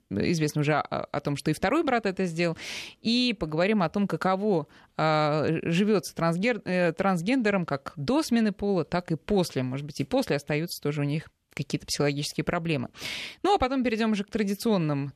известно уже о, о том, что и второй брат это сделал. И поговорим о том, каково а, живет с трансгер- трансгендером как до смены пола, так и после. Может быть, и после остаются тоже у них какие-то психологические проблемы. Ну а потом перейдем уже к традиционным,